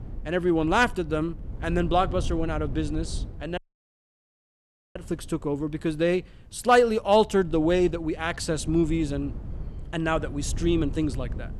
And everyone laughed at them, and then Blockbuster went out of business, and Netflix took over because they slightly altered the way that we access movies and, and now that we stream and things like that.